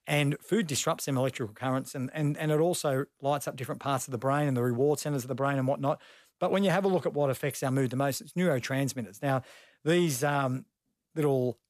And food disrupts them electrical currents and and, and it also lights up different parts of the brain and the reward centers of the brain and whatnot. But when you have a look at what affects our mood the most, it's neurotransmitters. Now, these um Little